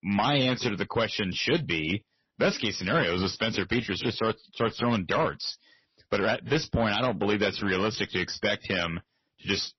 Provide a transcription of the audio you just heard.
my answer to the question should be, best case scenario is if Spencer Petras just starts, starts throwing darts. But at this point, I don't believe that's realistic to expect him to just